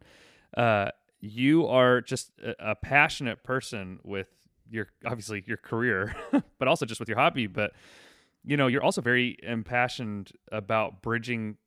uh you are just a, a passionate person with your obviously your career, but also just with your hobby. But you know, you're also very impassioned about bridging